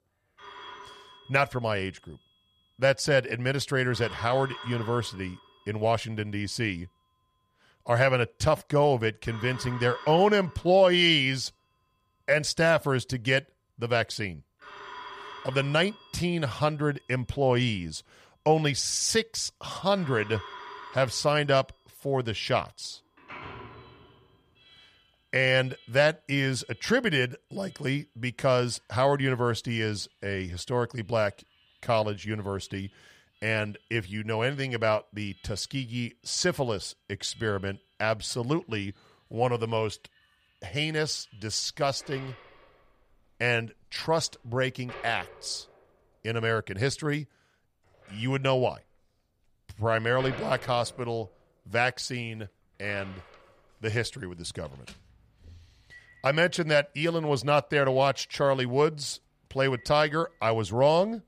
not for my age group. that said, administrators at howard university in washington, d.c., are having a tough go of it convincing their own employees and staffers to get the vaccine. Of the 1,900 employees, only 600 have signed up for the shots. And that is attributed likely because Howard University is a historically black college, university. And if you know anything about the Tuskegee syphilis experiment, absolutely one of the most heinous, disgusting, and Trust breaking acts in American history. You would know why. Primarily, black hospital, vaccine, and the history with this government. I mentioned that Elon was not there to watch Charlie Woods play with Tiger. I was wrong.